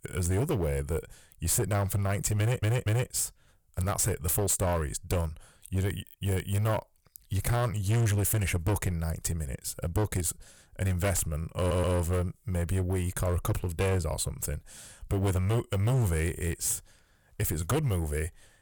as the other way that you sit down for ninety minutes. And that's it. The full story is done. You you are not you can't usually finish a book in ninety minutes. A book is an investment over maybe a week or a couple of days or something. But with a, mo- a movie, it's if it's a good movie,